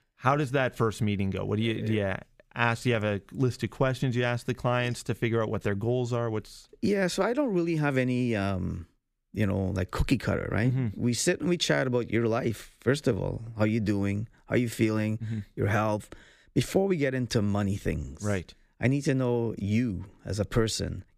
how does that first meeting go what do you yeah do you, ask you have a list of questions you ask the clients to figure out what their goals are what's yeah so i don't really have any um you know like cookie cutter right mm-hmm. we sit and we chat about your life first of all how you doing how you feeling mm-hmm. your health before we get into money things right i need to know you as a person